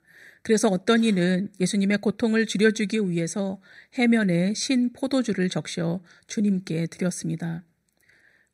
그래서 어떤 이는 예수님의 고통을 줄여주기 위해서 해면에 신 포도주를 적셔 주님께 드렸습니다.